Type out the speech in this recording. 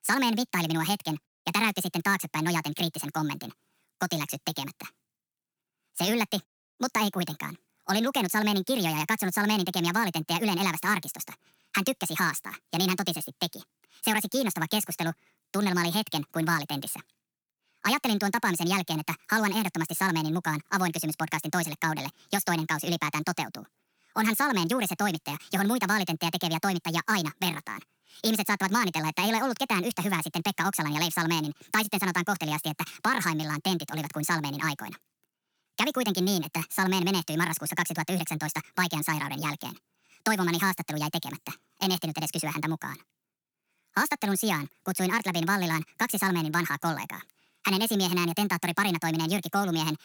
Salmeen mittaili minua hetken ja täräytti sitten taaksepäin nojaten kriittisen kommentin. Kotiläksyt tekemättä. Se yllätti, mutta ei kuitenkaan. Olin lukenut Salmeenin kirjoja ja katsonut Salmeenin tekemiä vaalitenttejä Yleen elävästä arkistosta. Hän tykkäsi haastaa, ja niin hän totisesti teki. Seurasi kiinnostava keskustelu. Tunnelma oli hetken kuin vaalitentissä. Ajattelin tuon tapaamisen jälkeen, että haluan ehdottomasti Salmeenin mukaan avoin kysymyspodcastin toiselle kaudelle, jos toinen kausi ylipäätään toteutuu onhan Salmeen juuri se toimittaja, johon muita vaalitenttejä tekeviä toimittajia aina verrataan. Ihmiset saattavat maanitella, että ei ole ollut ketään yhtä hyvää sitten Pekka Oksalan ja Leif Salmeenin, tai sitten sanotaan kohteliaasti, että parhaimmillaan tentit olivat kuin Salmeenin aikoina. Kävi kuitenkin niin, että Salmeen menehtyi marraskuussa 2019 vaikean sairauden jälkeen. Toivomani haastattelu jäi tekemättä. En ehtinyt edes kysyä häntä mukaan. Haastattelun sijaan kutsuin Artlabin vallilaan kaksi Salmeenin vanhaa kollegaa. Hänen esimiehenään ja tentaattori parina toimineen Jyrki Koulumiehen